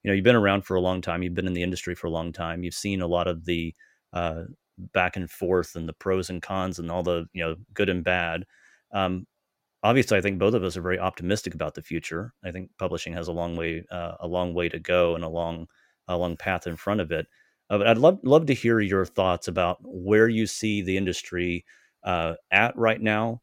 You know, you've been around for a long time. You've been in the industry for a long time. You've seen a lot of the uh, back and forth and the pros and cons and all the, you know, good and bad. Um, obviously, I think both of us are very optimistic about the future. I think publishing has a long way, uh, a long way to go and a long, a long path in front of it. I'd love, love to hear your thoughts about where you see the industry uh, at right now,